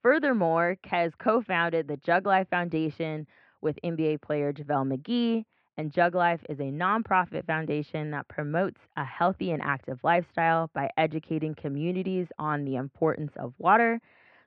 Furthermore, Kez co founded the Jug Life Foundation. With NBA player JaVel McGee. And Jug Life is a nonprofit foundation that promotes a healthy and active lifestyle by educating communities on the importance of water.